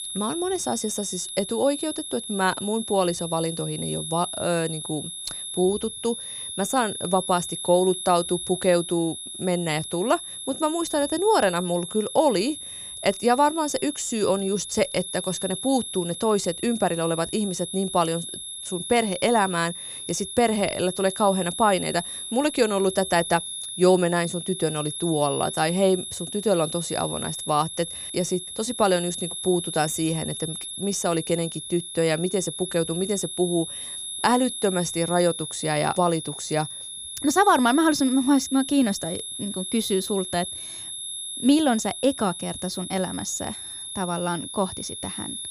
mä oon monessa asiassa siis etuoikeutettu, että mä mun puoliso valintoihin ei ole äh, niinku, puututtu. Mä saan vapaasti kouluttautua, pukeutua, mennä ja tulla. Mutta mä muistan, että nuorena mulla kyllä oli. Et ja varmaan se yksi syy on just se, että koska ne puuttuu ne toiset ympärillä olevat ihmiset niin paljon – sun perheelämään, ja sit perheellä tulee kauheana paineita. Mullekin on ollut tätä, että joo, me näin sun tytön oli tuolla, tai hei, sun tytöllä on tosi avonaiset vaatteet. ja sit tosi paljon just niinku puututaan siihen, että missä oli kenenkin tyttö, ja miten se pukeutuu, miten se puhuu, älyttömästi rajoituksia ja valituksia. No sä varmaan, mä haluaisin, mä, haluaisin, mä kiinnostaa, niinku kysyä sulta, että milloin sä eka kerta sun elämässä tavallaan kohtisi tähän?